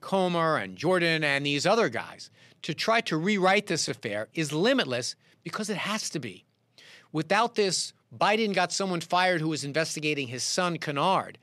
Comer and Jordan and these other guys to try to rewrite this affair is limitless because it has to be. Without this, Biden got someone fired who was investigating his son, Kennard.